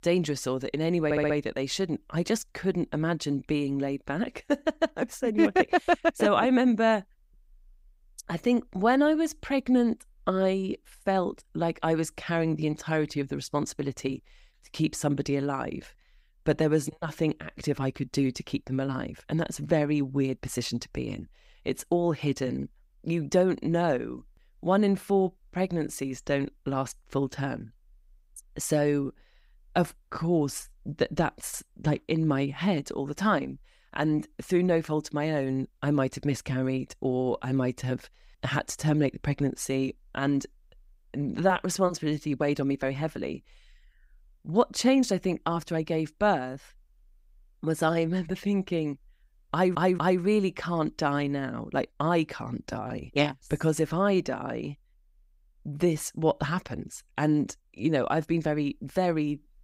dangerous or that in any way that they shouldn't i just couldn't imagine being laid back so i remember I think when I was pregnant, I felt like I was carrying the entirety of the responsibility to keep somebody alive, but there was nothing active I could do to keep them alive. And that's a very weird position to be in. It's all hidden. You don't know. One in four pregnancies don't last full term. So, of course, th- that's like in my head all the time and through no fault of my own i might have miscarried or i might have had to terminate the pregnancy and that responsibility weighed on me very heavily what changed i think after i gave birth was i remember thinking i really can't die now like i can't die yeah because if i die this what happens and you know i've been very very